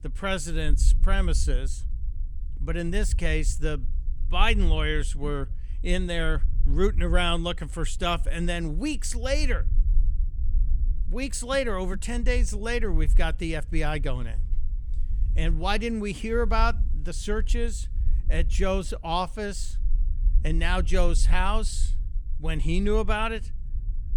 The president's premises. But in this case, the Biden lawyers were in there rooting around looking for stuff. And then weeks later, weeks later, over 10 days later, we've got the FBI going in. And why didn't we hear about the searches at Joe's office and now Joe's house when he knew about it?